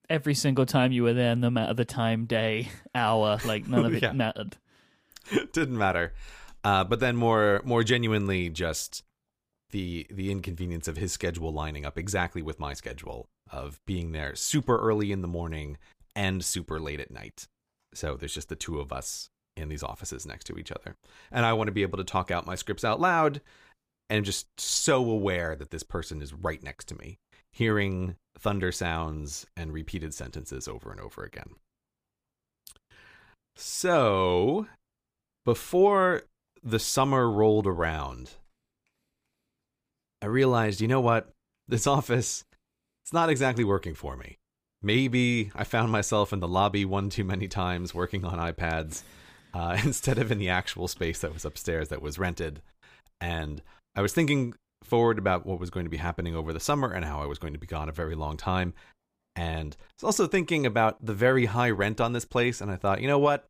every single time you were there, no matter the time, day, hour, like none of it mattered. Didn't matter, uh, but then more, more genuinely, just the the inconvenience of his schedule lining up exactly with my schedule of being there super early in the morning and super late at night. So there's just the two of us in these offices next to each other. And I want to be able to talk out my scripts out loud and just so aware that this person is right next to me hearing thunder sounds and repeated sentences over and over again. So, before the summer rolled around, I realized, you know what? This office, it's not exactly working for me maybe i found myself in the lobby one too many times working on ipads uh, instead of in the actual space that was upstairs that was rented and i was thinking forward about what was going to be happening over the summer and how i was going to be gone a very long time and i was also thinking about the very high rent on this place and i thought you know what